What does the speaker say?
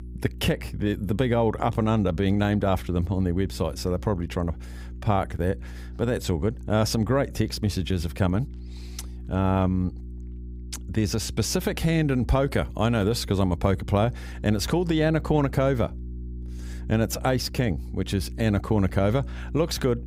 the kick, the, the big old up and under being named after them on their website. So they're probably trying to park that, but that's all good. Uh, some great text messages have come in. Um, there's a specific hand in poker. I know this because I'm a poker player, and it's called the Anna Kournikova, and it's Ace King, which is Anna Kournikova. Looks good,